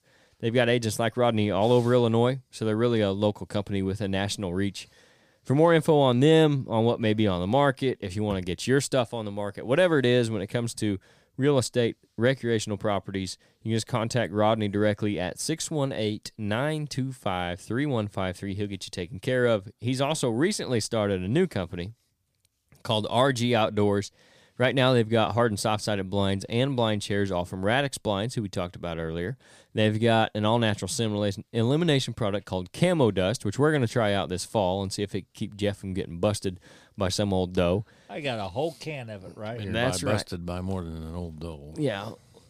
They've got agents like Rodney all over Illinois. So they're really a local company with a national reach. For more info on them, on what may be on the market, if you want to get your stuff on the market, whatever it is when it comes to real estate, recreational properties, you can just contact Rodney directly at 618 925 3153. He'll get you taken care of. He's also recently started a new company called rg outdoors right now they've got hard and soft-sided blinds and blind chairs all from radix blinds who we talked about earlier they've got an all-natural simulation elimination product called camo dust which we're going to try out this fall and see if it can keep jeff from getting busted by some old dough i got a whole can of it right and that's by busted right. by more than an old dough yeah